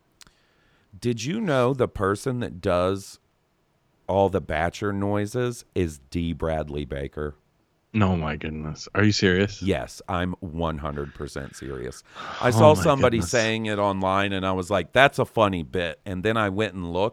Did you know the person that does all the Batcher noises is D. Bradley Baker? No, my goodness are you serious yes I'm 100% serious I saw oh somebody goodness. saying it online and I was like that's a funny bit and then I went and